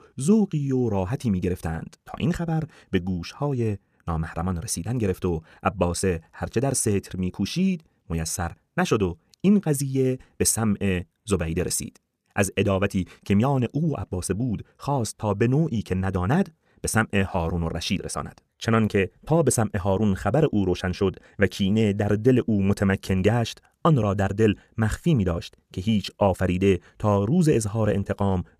زوقی و راحتی می گرفتند تا این خبر به گوشهای محرمان رسیدن گرفت و عباسه هرچه در ستر میکوشید میسر نشد و این قضیه به سمع زبیده رسید. از اداوتی که میان او و عباسه بود خواست تا به نوعی که نداند به سمع هارون و رشید رساند. چنان که تا به سمع هارون خبر او روشن شد و کینه در دل او متمکن گشت آن را در دل مخفی می داشت که هیچ آفریده تا روز اظهار انتقام